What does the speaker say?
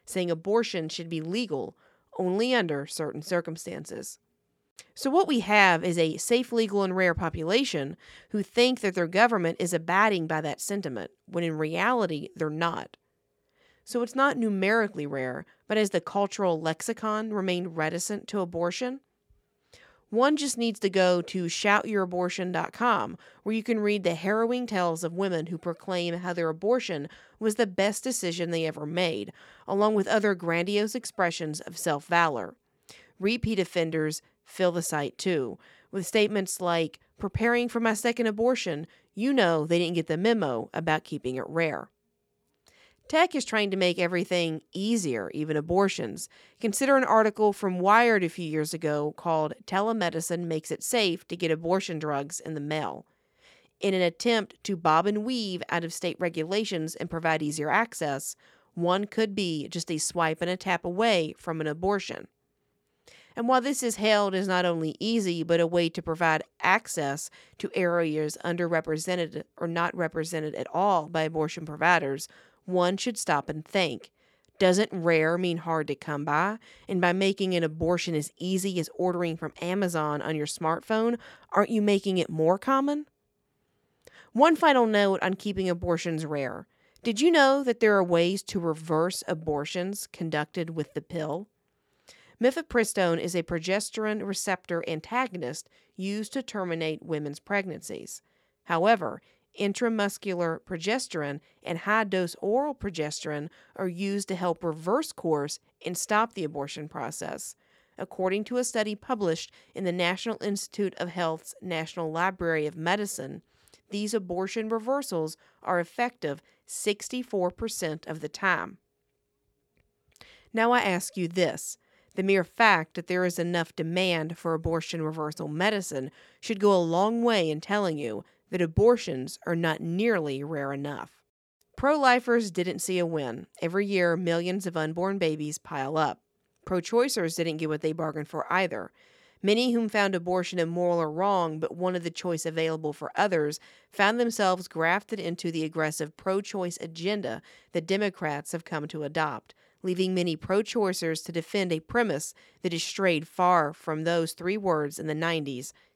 saying abortion should be legal only under certain circumstances. So what we have is a safe, legal, and rare population who think that their government is abatting by that sentiment, when in reality they're not. So it's not numerically rare, but as the cultural lexicon remained reticent to abortion? One just needs to go to shoutyourabortion.com, where you can read the harrowing tales of women who proclaim how their abortion was the best decision they ever made, along with other grandiose expressions of self valor. Repeat offenders fill the site, too, with statements like Preparing for my second abortion, you know they didn't get the memo about keeping it rare. Tech is trying to make everything easier, even abortions. Consider an article from Wired a few years ago called Telemedicine Makes It Safe to Get Abortion Drugs in the Mail. In an attempt to bob and weave out of state regulations and provide easier access, one could be just a swipe and a tap away from an abortion. And while this is held as not only easy, but a way to provide access to areas underrepresented or not represented at all by abortion providers. One should stop and think. Doesn't rare mean hard to come by? And by making an abortion as easy as ordering from Amazon on your smartphone, aren't you making it more common? One final note on keeping abortions rare Did you know that there are ways to reverse abortions conducted with the pill? Mifepristone is a progesterone receptor antagonist used to terminate women's pregnancies. However, Intramuscular progesterone and high dose oral progesterone are used to help reverse course and stop the abortion process. According to a study published in the National Institute of Health's National Library of Medicine, these abortion reversals are effective 64% of the time. Now, I ask you this the mere fact that there is enough demand for abortion reversal medicine should go a long way in telling you. That abortions are not nearly rare enough. Pro lifers didn't see a win. Every year, millions of unborn babies pile up. Pro choicers didn't get what they bargained for either. Many, whom found abortion immoral or wrong but wanted the choice available for others, found themselves grafted into the aggressive pro choice agenda that Democrats have come to adopt, leaving many pro choicers to defend a premise that has strayed far from those three words in the 90s